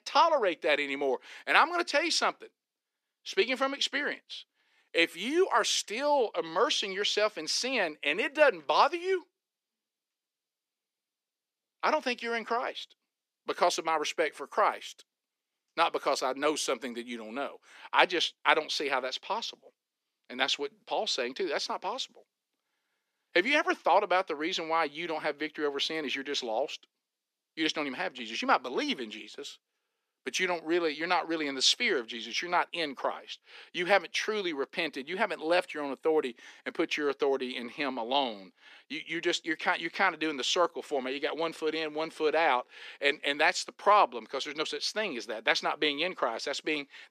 tolerate that anymore. And I'm going to tell you something. Speaking from experience. If you are still immersing yourself in sin and it doesn't bother you, I don't think you're in Christ. Because of my respect for Christ, not because I know something that you don't know. I just I don't see how that's possible. And that's what Paul's saying too. That's not possible. Have you ever thought about the reason why you don't have victory over sin is you're just lost? You just don't even have Jesus. You might believe in Jesus, but you don't really you're not really in the sphere of Jesus. You're not in Christ. You haven't truly repented. You haven't left your own authority and put your authority in him alone. You, you just you're kind, you're kind of doing the circle format. You got one foot in, one foot out. And and that's the problem because there's no such thing as that. That's not being in Christ. That's being